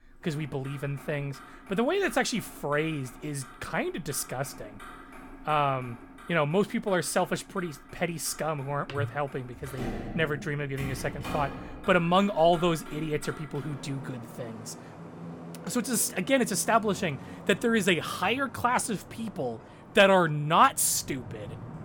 because we believe in things. But the way that's actually phrased is kind of disgusting. Um, you know, most people are selfish, pretty petty scum who aren't worth helping because they never dream of giving you a second thought. But among all those idiots are people who do good things. So it's a, again, it's establishing that there is a higher class of people that are not stupid